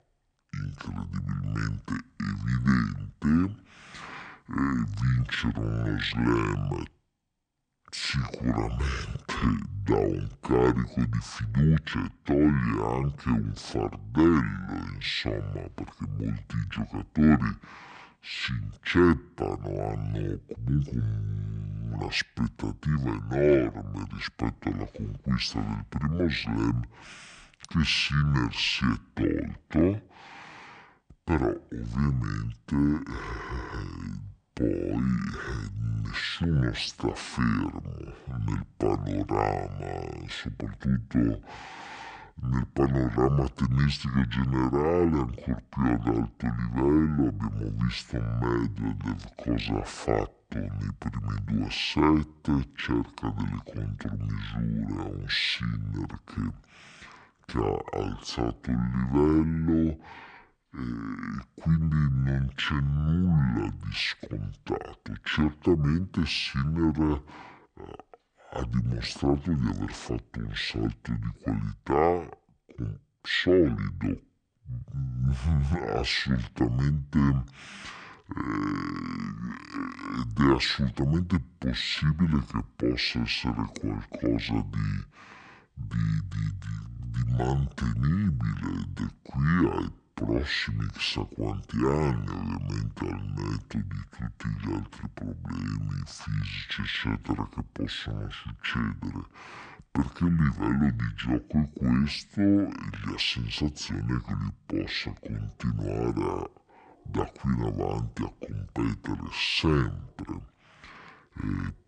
incredibilmente evidente eh, vincere uno Slam. Sicuramente dà un carico di fiducia e toglie anche un fardello, insomma, perché molti giocatori si inceppano, hanno comunque un'aspettativa enorme rispetto alla conquista del primo Slam, che Sinner si è tolto. Però ovviamente eh, poi eh, nessuno sta fermo nel panorama, soprattutto nel panorama tennistico generale, ancora più ad alto livello. Abbiamo visto Medvedev cosa ha fatto nei primi due set, cerca delle contromisure a un Sinner che, che ha alzato il livello eh, e quindi non c'è nulla di scontato. Certamente Sinner eh, ha dimostrato di aver fatto un salto di qualità con, solido assolutamente eh, ed è assolutamente possibile che possa essere qualcosa di, di, di, di mantenibile da qui ai prossimi chissà quanti anni ovviamente al netto di tutti gli altri problemi fisici eccetera che possono succedere perché il livello di gioco è questo e gli ha sensazione è che lui possa continuare a, da qui in avanti a competere sempre eh,